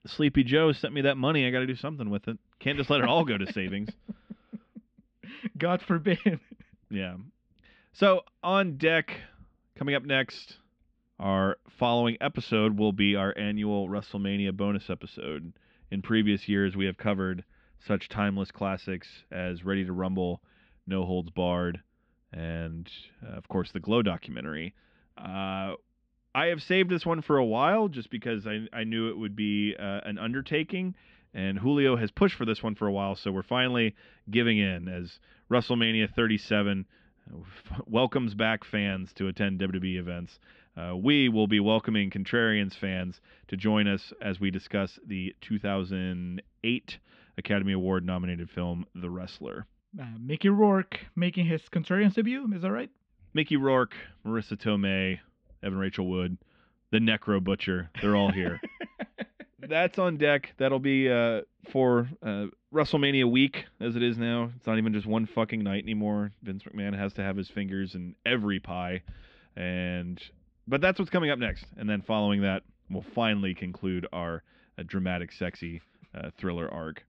sleepy joe sent me that money i got to do something with it can't just let it all go to savings god forbid yeah so on deck coming up next our following episode will be our annual wrestlemania bonus episode in previous years we have covered such timeless classics as Ready to Rumble, No Holds Barred, and uh, of course the Glow documentary. Uh, I have saved this one for a while just because I, I knew it would be uh, an undertaking, and Julio has pushed for this one for a while, so we're finally giving in as WrestleMania 37 welcomes back fans to attend wwe events uh, we will be welcoming contrarians fans to join us as we discuss the 2008 academy award nominated film the wrestler uh, mickey rourke making his contrarian debut is that right mickey rourke marissa tomei evan rachel wood the necro butcher they're all here That's on deck. That'll be uh, for uh, WrestleMania week, as it is now. It's not even just one fucking night anymore. Vince McMahon has to have his fingers in every pie, and but that's what's coming up next. And then following that, we'll finally conclude our uh, dramatic, sexy, uh, thriller arc.